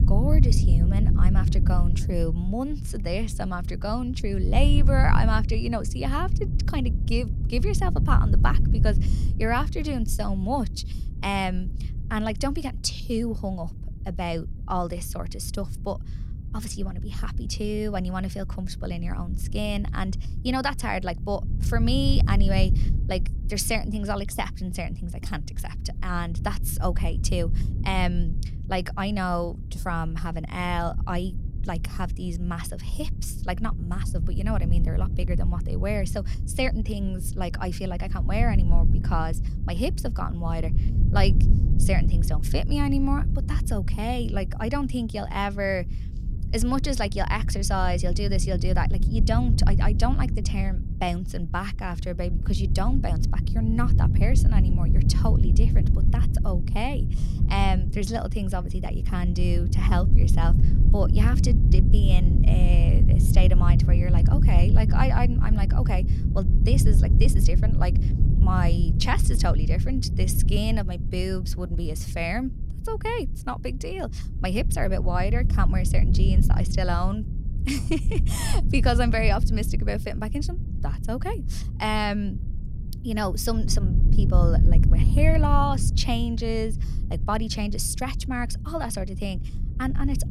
gorgeous human. I'm after going through months of this. I'm after going through labor. I'm after, you know. So you have to kind of give give yourself a pat on the back because you're after doing so much. Um, and like don't be getting too hung up about all this sort of stuff. But obviously you want to be happy too and you wanna feel comfortable in your own skin. And you know, that's hard. Like, but for me anyway, like there's certain things i'll accept and certain things i can't accept and that's okay too um like i know from having l i like have these massive hips like not massive but you know what i mean they're a lot bigger than what they wear so certain things like i feel like i can't wear anymore because my hips have gotten wider like certain things don't fit me anymore but that's okay like i don't think you'll ever as much as like you'll exercise, you'll do this, you'll do that, like you don't, I, I don't like the term bouncing back after a baby, because you don't bounce back. You're not that person anymore. You're totally different, but that's okay. Um, there's little things obviously that you can do to help yourself, but you have to d- be in a, a state of mind where you're like, okay, like I I'm, I'm like, okay, well, this is like this is different. Like my chest is totally different. The skin of my boobs wouldn't be as firm. It's okay. It's not a big deal. My hips are a bit wider, can't wear certain jeans that I still own because I'm very optimistic about fitting back into them. That's okay. Um, you know, some some people like with hair loss changes, like body changes, stretch marks, all that sort of thing. And and it's